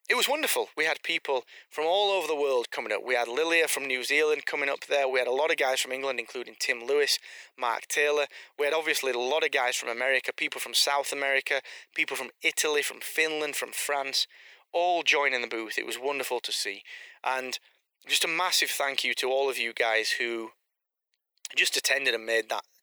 It was wonderful. We had people from all over the world coming up. We had Lilia from New Zealand coming up there. We had a lot of guys from England, including Tim Lewis, Mark Taylor. We had obviously a lot of guys from America, people from South America, people from Italy, from Finland, from France, all joining the booth. It was wonderful to see and just a massive thank you to all of you guys who just attended and made that